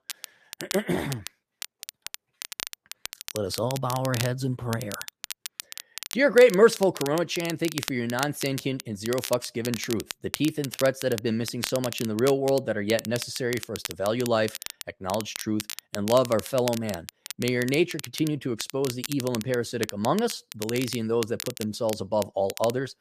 Let us all bow our heads in prayer. Dear great, merciful Corona Chan, thank you for your non sentient and zero fucks given truth. The teeth and threats that have been missing so much in the real world that are yet necessary for us to value life, acknowledge truth, and love our fellow man. May your nature continue to expose the evil and parasitic among us, the lazy and those that put themselves above all others,